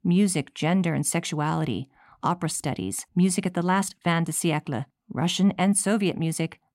music, gender, and sexuality, opera studies, music at the last van de siècle, Russian and Soviet music,